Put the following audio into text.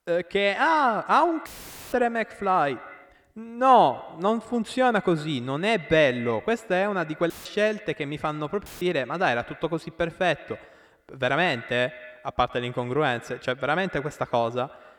Eh, che ah! ha un carattere McFly! No, non funziona così, non è bello. Questa è una di quelle scelte che mi fanno proprio dire, ma dai, era tutto così perfetto. Veramente? A parte le incongruenze, cioè veramente questa cosa.